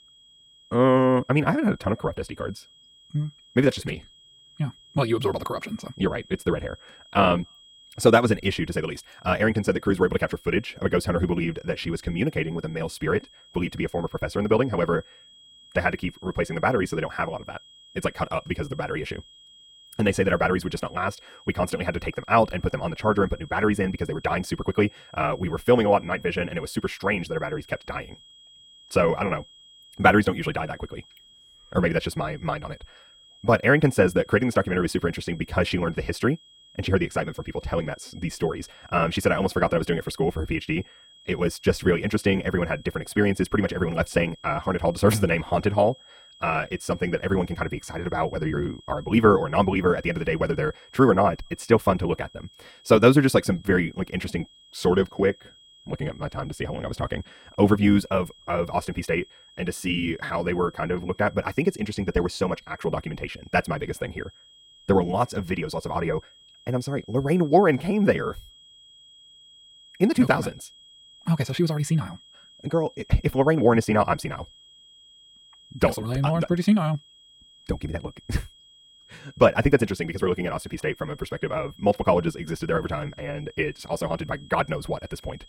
Uh, I mean, I haven't had a ton of corrupt SD cards maybe that's just me yeah well you absorb all the corruption so you're right it's the red hair um so that was an issue to say the least uh arrington said that crews were able to capture footage of a ghost hunter who believed that she was communicating with a male spirit believed to be a former professor in the building however they had to keep replacing the batteries so they don't have a lot of that it's like cut up because of the battery issue. And they say that our batteries would just not last. We constantly had to take them out and put them on the charger and put new batteries in because they were dying super quickly. Uh, we were filming a lot in night vision and it was super strange that our batteries kept dying. So I don't know. Batteries don't usually die that quickly. Or maybe that's just my mind on it. But Errington says that creating this documentary was super interesting because she learned the history. And she heard the excitement from people telling that, these stories. Um, she said, I almost forgot that I was doing it for school for her PhD. It was just really interesting. Everyone had different experiences. Pretty much everyone left saying, uh, Harned Hall deserves the name Haunted Hall. Uh, it's something that everyone can kind of be excited about, whether you are a believer or a non believer. At the end of the day, whether they're true or not, it's still fun to look at them so those are just like some very like interesting sort of quick I'm looking at my time to see how long i was talking overviews of of austin p state and to see how they were kind of looked at but i think it's interesting that there was so much actual documentation that's my biggest thing here there were lots of videos lots of audio and i'm sorry lorraine warren came there in the two no thousands, okay, so she was already senile, girl. It, if Lorraine Warren is senile, I am senile. Don't yes, Lorraine Warren's uh, pretty senile. Don't give me that look. but I think that's interesting because we're looking at Austin Peay State from a perspective of multiple colleges existed there over time, and it's also haunted by God knows what at this point.